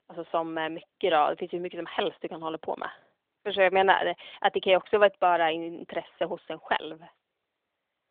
alltså, som mycket då, Det finns ju mycket som helst du kan hålla på med. För så, jag menar, Att Det kan ju också vara ett bara intresse hos en själv.